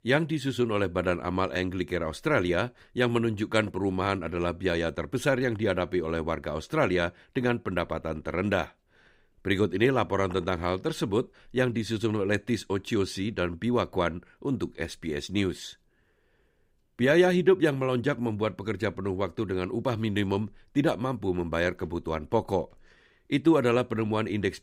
yang disusun oleh Badan Amal Angliker Australia yang menunjukkan perumahan adalah biaya terbesar yang dihadapi oleh warga Australia dengan pendapatan terendah. Berikut ini laporan tentang hal tersebut yang disusun oleh Tis Ociosi dan Piwakuan untuk SBS News. Biaya hidup yang melonjak membuat pekerja penuh waktu dengan upah minimum tidak mampu membayar kebutuhan pokok. Itu adalah penemuan indeks